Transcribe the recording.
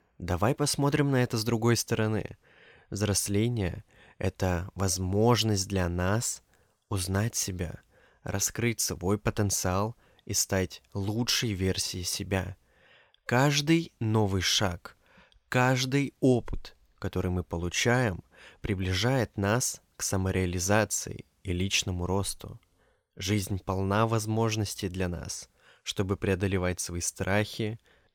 давай посмотрим на это с другой стороны. Взросление — это возможность для нас узнать себя, раскрыть свой потенциал и стать лучшей версией себя. Каждый новый шаг, каждый опыт, который мы получаем, приближает нас к самореализации и личному росту. Жизнь полна возможностей для нас, чтобы преодолевать свои страхи,